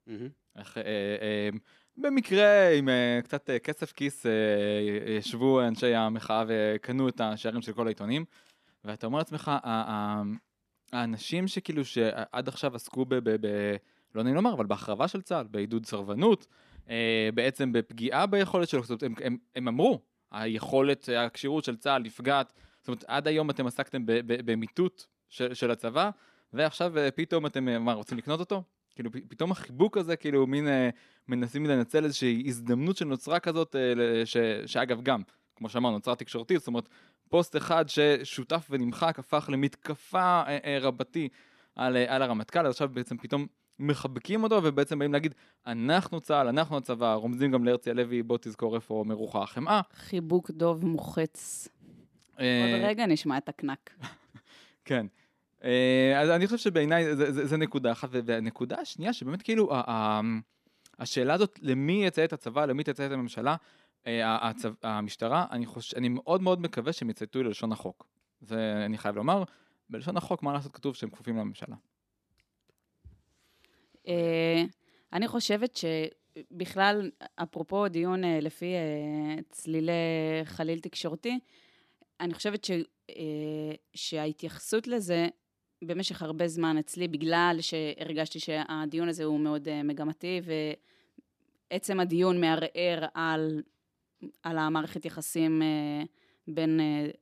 איך, אה, אה, במקרה, עם אה, קצת אה, כסף כיס, אה, ישבו אנשי המחאה וקנו את השערים של כל העיתונים. ואתה אומר לעצמך, אה, אה, האנשים שכאילו שעד עכשיו עסקו ב... ב-, ב- לא נאמר, אבל בהחרבה של צה״ל, בעידוד סרבנות, בעצם בפגיעה ביכולת שלו, זאת אומרת, הם אמרו, היכולת, הכשירות של צה״ל נפגעת, זאת אומרת, עד היום אתם עסקתם במיטוט של, של הצבא, ועכשיו פתאום אתם, מה, רוצים לקנות אותו? כאילו, פ, פתאום החיבוק הזה, כאילו, הוא מין מנסים לנצל איזושהי הזדמנות שנוצרה כזאת, שאגב, גם, כמו שאמרנו, נוצרה תקשורתית, זאת אומרת, פוסט אחד ששותף ונמחק הפך למתקפה רבתי על, על הרמטכ"ל, אז עכשיו בעצם פת מחבקים אותו, ובעצם באים להגיד, אנחנו צה"ל, אנחנו הצבא, רומזים גם להרצי הלוי, בוא תזכור איפה מרוחה החמאה. חיבוק דוב מוחץ. עוד רגע נשמע את הקנק. כן. אז אני חושב שבעיניי, זו נקודה אחת, והנקודה השנייה, שבאמת כאילו, השאלה הזאת, למי יצא את הצבא, למי תצא את הממשלה, המשטרה, אני מאוד מאוד מקווה שהם יצייתו ללשון החוק. ואני חייב לומר, בלשון החוק, מה לעשות כתוב שהם כפופים לממשלה? Uh, אני חושבת שבכלל, אפרופו דיון uh, לפי uh, צלילי חליל תקשורתי, אני חושבת שההתייחסות uh, לזה במשך הרבה זמן אצלי, בגלל שהרגשתי שהדיון הזה הוא מאוד uh, מגמתי ועצם הדיון מערער על, על המערכת יחסים uh, בין uh,